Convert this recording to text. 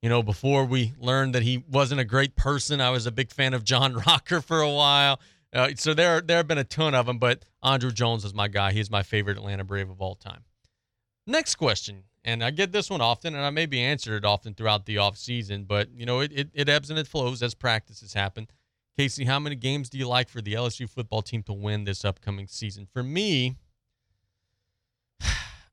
you know before we learned that he wasn't a great person, I was a big fan of John rocker for a while. Uh, so there, there have been a ton of them, but Andrew Jones is my guy. He's my favorite Atlanta Brave of all time. Next question, and I get this one often and I may be answered it often throughout the off season, but you know it, it, it ebbs and it flows as practices happen casey, how many games do you like for the lsu football team to win this upcoming season? for me,